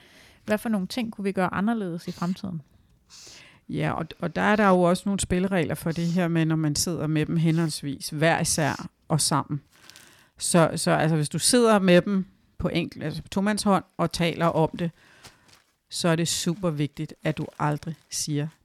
hvad for nogle ting kunne vi gøre anderledes i fremtiden? Ja, og, og der er der jo også nogle spilleregler for det her med, når man sidder med dem henholdsvis, hver især og sammen. Så, så altså, hvis du sidder med dem på, altså på to-mands hånd, og taler om det, så er det super vigtigt, at du aldrig siger